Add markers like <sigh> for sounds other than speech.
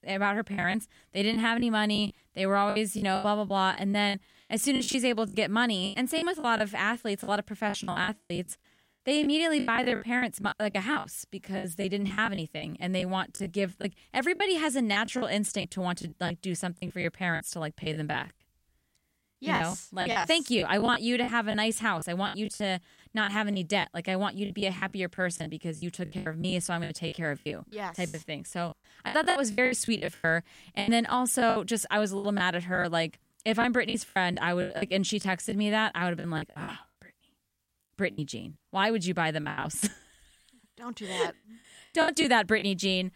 about her parents they didn't have any money they were always you know blah blah blah and then as soon as she's able to get money and same with a lot of athletes a lot of professional athletes they immediately buy their parents like a house because they didn't have anything, and they want to give like everybody has a natural instinct to want to like do something for your parents to like pay them back. Yes, you know? like yes. thank you. I want you to have a nice house. I want you to not have any debt. Like I want you to be a happier person because you took care of me, so I'm going to take care of you. Yeah, type of thing. So I thought that was very sweet of her, and then also just I was a little mad at her. Like if I'm Brittany's friend, I would like, and she texted me that, I would have been like, Oh, Brittany Jean, why would you buy them a house? <laughs> Don't do that. <laughs> Don't do that, Brittany Jean.